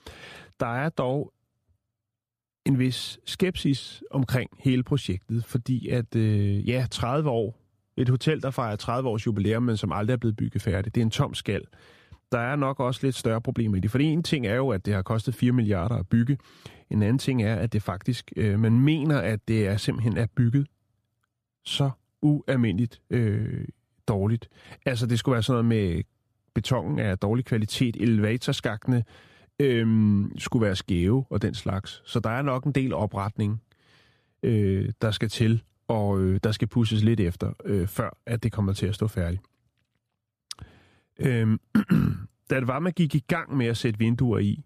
Der er dog en vis skepsis omkring hele projektet, fordi at øh, ja, 30 år, et hotel der fejrer 30 års jubilæum, men som aldrig er blevet bygget færdigt. Det er en tom skal. Der er nok også lidt større problemer i det, for en ting er jo at det har kostet 4 milliarder at bygge. En anden ting er at det faktisk øh, man mener at det er simpelthen er bygget så ualmindeligt øh, Dårligt. Altså det skulle være sådan noget med betongen af dårlig kvalitet, elevatorskagtene øh, skulle være skæve og den slags. Så der er nok en del opretning, øh, der skal til, og øh, der skal pudses lidt efter, øh, før at det kommer til at stå færdigt. Øh, da det var, man gik i gang med at sætte vinduer i